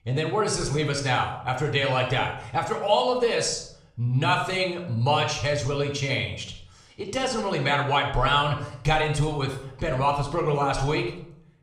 And then where does this leave us now after a day like that? After all of this, nothing much has really changed. It doesn't really matter why Brown got into it with Ben Roethlisberger last week